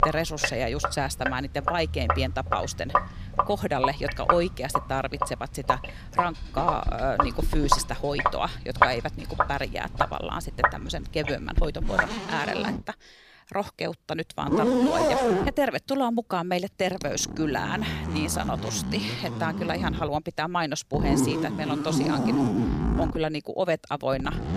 resursseja just säästämään niiden vaikeimpien tapausten kohdalle, jotka oikeasti tarvitsevat sitä rankkaa niin kuin fyysistä hoitoa, jotka eivät niin kuin pärjää tavallaan sitten tämmöisen kevyemmän hoitomuodon äärellä, että rohkeutta nyt vaan tarttua ja, ja tervetuloa mukaan meille terveyskylään niin sanotusti. että on kyllä ihan haluan pitää mainospuheen siitä, että meillä on tosiaankin, on kyllä niin kuin ovet avoinna